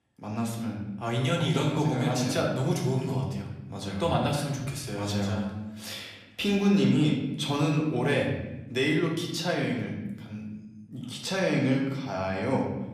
만났으면 아 인연이 이런 거 보면 하네요. 진짜 너무 좋은 것 같아요 맞아요 또 만났으면 좋겠어요 핑구님이 저는 올해 내일로 기차 여행을 간 기차 여행을 가요